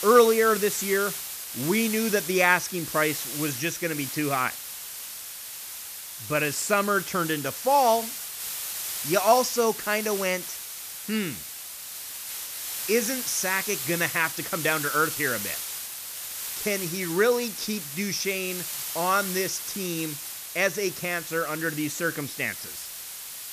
earlier this year, we knew that the asking price was just going to be too high. But as summer turned into fall, you also kind of went, hmm, isn't Sackett going to have to come down to earth here a bit? Can he really keep Duchesne on this team as a cancer under these circumstances?